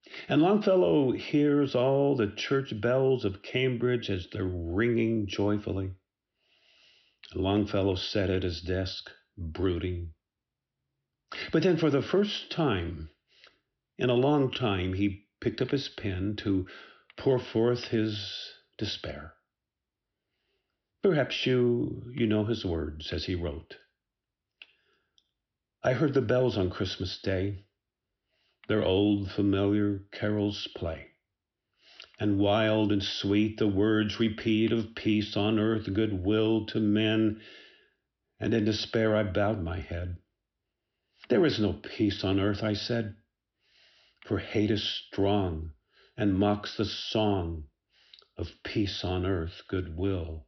And Longfellow hears all the church bells of Cambridge as they're ringing joyfully. Longfellow sat at his desk, brooding. But then, for the first time in a long time, he picked up his pen to pour forth his despair. Perhaps you, you know his words as he wrote I heard the bells on Christmas Day their old familiar carols play, and wild and sweet the words repeat of peace on earth, goodwill to men, and in despair i bowed my head. "there is no peace on earth," i said, "for hate is strong and mocks the song of peace on earth, good will